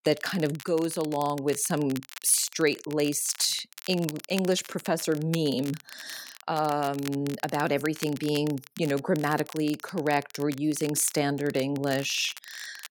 that kind of goes along with some straight laced English professor meme um, about everything being, you know, grammatically correct or using standard English,